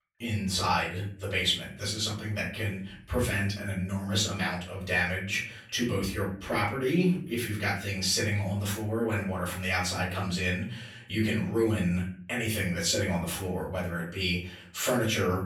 inside the basement. This is something that can prevent an enormous amount of damage to both your property. If you've got things sitting on the floor when water from the outside comes in, you can ruin. Anything that's sitting on the floor, whether it be furniture